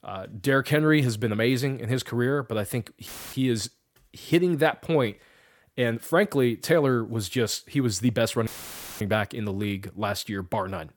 uh, Derrick Henry has been amazing in his career, but I think he is hitting that point. And frankly, Taylor was just, he was the best running back in the league last year, bar none,